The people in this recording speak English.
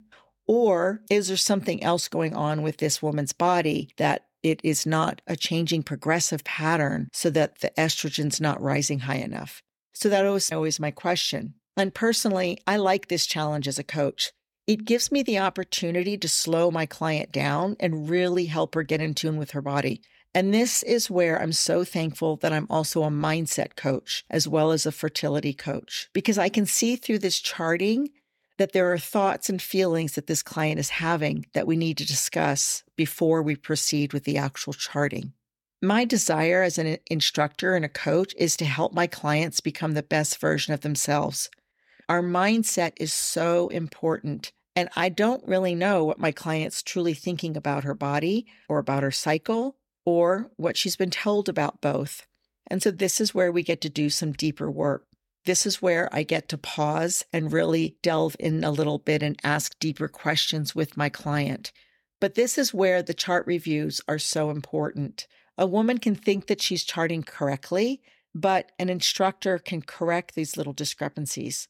Or is there something else going on with this woman's body that? It is not a changing progressive pattern so that the estrogen's not rising high enough. So, that was always my question. And personally, I like this challenge as a coach. It gives me the opportunity to slow my client down and really help her get in tune with her body. And this is where I'm so thankful that I'm also a mindset coach, as well as a fertility coach, because I can see through this charting. That there are thoughts and feelings that this client is having that we need to discuss before we proceed with the actual charting. My desire as an instructor and a coach is to help my clients become the best version of themselves. Our mindset is so important, and I don't really know what my client's truly thinking about her body or about her cycle or what she's been told about both. And so this is where we get to do some deeper work. This is where I get to pause and really delve in a little bit and ask deeper questions with my client. But this is where the chart reviews are so important. A woman can think that she's charting correctly, but an instructor can correct these little discrepancies.